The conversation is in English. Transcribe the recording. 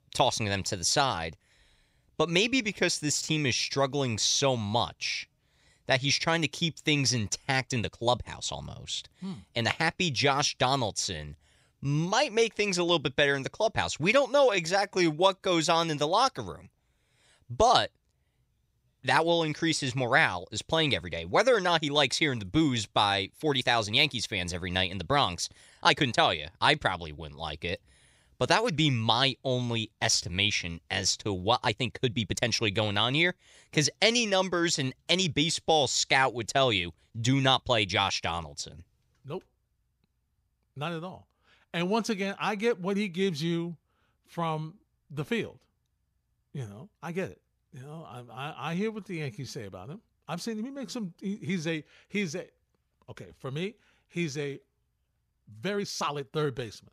tossing them to the side but maybe because this team is struggling so much that he's trying to keep things intact in the clubhouse almost hmm. and the happy josh donaldson might make things a little bit better in the clubhouse we don't know exactly what goes on in the locker room but that will increase his morale as playing every day. Whether or not he likes hearing the booze by 40,000 Yankees fans every night in the Bronx, I couldn't tell you. I probably wouldn't like it. But that would be my only estimation as to what I think could be potentially going on here. Because any numbers and any baseball scout would tell you do not play Josh Donaldson. Nope. Not at all. And once again, I get what he gives you from the field. You know, I get it. You know, I, I hear what the Yankees say about him. I've seen him. He makes some. He's a. He's a. Okay, for me, he's a very solid third